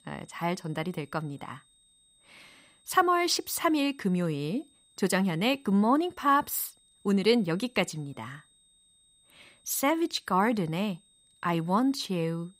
잘 전달이 될 겁니다. 3월 13일 금요일, 조정현의 Good Morning Pops. 오늘은 여기까지입니다. Savage Garden의 I want you